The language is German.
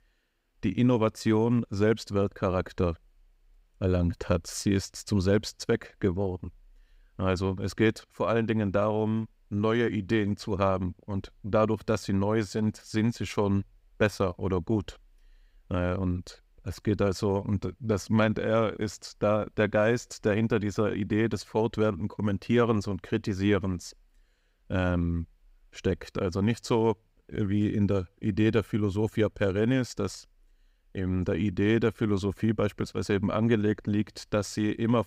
die Innovation Selbstwertcharakter erlangt hat. Sie ist zum Selbstzweck geworden. Also es geht vor allen Dingen darum, neue Ideen zu haben und dadurch, dass sie neu sind, sind sie schon... Besser oder gut. Und es geht also, und das meint er, ist da der Geist, der hinter dieser Idee des fortwährenden Kommentierens und Kritisierens ähm, steckt. Also nicht so wie in der Idee der Philosophia Perennis, dass in der Idee der Philosophie beispielsweise eben angelegt liegt, dass sie immer